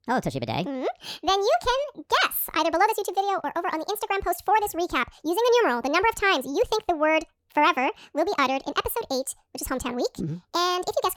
Hello Tishy Bidet. Mm-hmm. Then you can guess either below this YouTube video or over on the Instagram post for this recap using the numeral, the number of times you think the word "forever" will be uttered in episode eight, which is hometown week. Mm-hmm. And if you guess